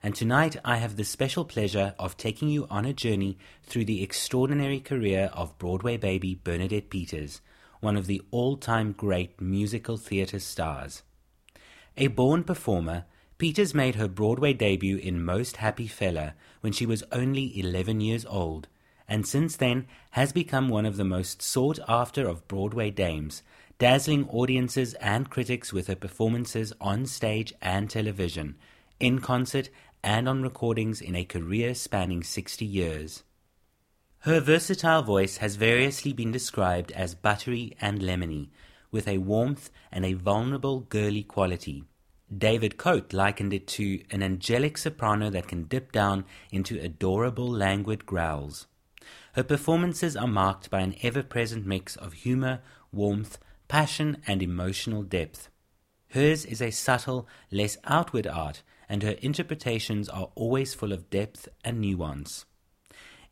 and tonight I have the special pleasure of taking you on a journey through the extraordinary career of Broadway baby Bernadette Peters, one of the all time great musical theatre stars. A born performer, Peters made her Broadway debut in Most Happy Fella when she was only eleven years old, and since then has become one of the most sought after of Broadway dames, dazzling audiences and critics with her performances on stage and television, in concert and on recordings in a career spanning sixty years. Her versatile voice has variously been described as buttery and lemony, with a warmth and a vulnerable girly quality. David Cote likened it to an angelic soprano that can dip down into adorable languid growls. Her performances are marked by an ever-present mix of humor, warmth, passion, and emotional depth. Hers is a subtle, less outward art, and her interpretations are always full of depth and nuance.